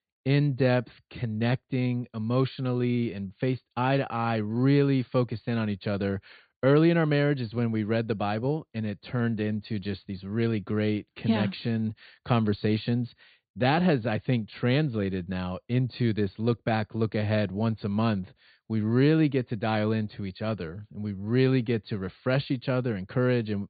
in depth, connecting emotionally and face eye to eye, really focused in on each other. Early in our marriage, is when we read the Bible and it turned into just these really great connection yeah. conversations. That has, I think, translated now into this look back, look ahead once a month. We really get to dial into each other and we really get to refresh each other, encourage. And